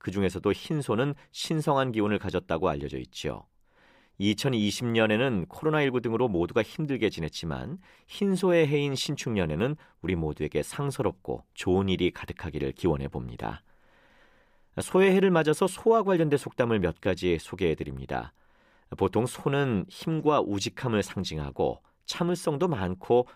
그 중에서도 흰소는 신성한 기운을 가졌다고 알려져 있죠 2020년에는 코로나19 등으로 모두가 힘들게 지냈지만, 흰소의 해인 신축년에는 우리 모두에게 상서롭고 좋은 일이 가득하기를 기원해 봅니다. 소의 해를 맞아서 소와 관련된 속담을 몇 가지 소개해 드립니다. 보통 소는 힘과 우직함을 상징하고, 참을성도 많고,